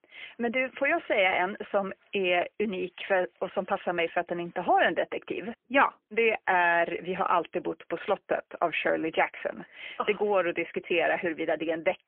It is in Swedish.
Men du, får jag säga en som är unik för, och som passar mig för att den inte har en detektiv? Ja. Det är Vi har alltid bott på slottet av Shirley Jackson. Oh. Det går att diskutera huruvida det är en